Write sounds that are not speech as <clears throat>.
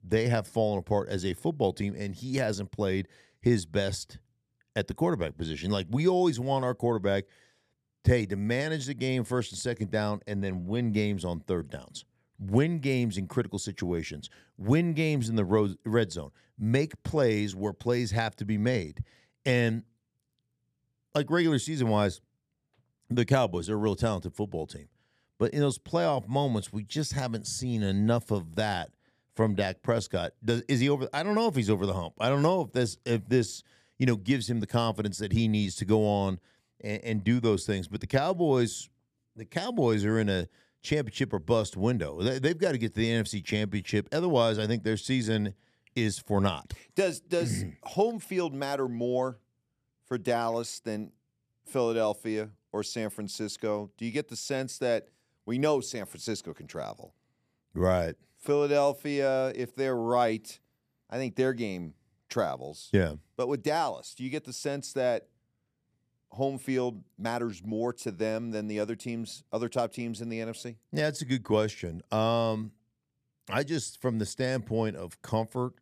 they have fallen apart as a football team and he hasn't played his best at the quarterback position like we always want our quarterback to, hey, to manage the game first and second down and then win games on third downs win games in critical situations win games in the red zone make plays where plays have to be made and like regular season wise the cowboys are a real talented football team but in those playoff moments, we just haven't seen enough of that from Dak Prescott. Does, is he over? I don't know if he's over the hump. I don't know if this if this you know gives him the confidence that he needs to go on and, and do those things. But the Cowboys, the Cowboys are in a championship or bust window. They, they've got to get to the NFC Championship. Otherwise, I think their season is for naught. Does does <clears throat> home field matter more for Dallas than Philadelphia or San Francisco? Do you get the sense that? We know San Francisco can travel. Right. Philadelphia, if they're right, I think their game travels. Yeah. But with Dallas, do you get the sense that home field matters more to them than the other teams, other top teams in the NFC? Yeah, that's a good question. Um, I just, from the standpoint of comfort,